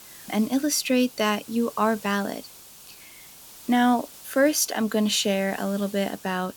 and illustrate that you are valid. Now, first, I'm going to share a little bit